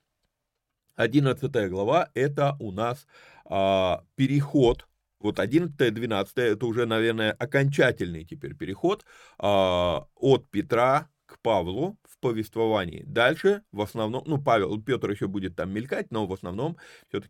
11 глава это у нас переход вот одиннадцатая, 12 это уже, наверное, окончательный теперь переход а, от Петра к Павлу в повествовании. Дальше в основном, ну Павел, Петр еще будет там мелькать, но в основном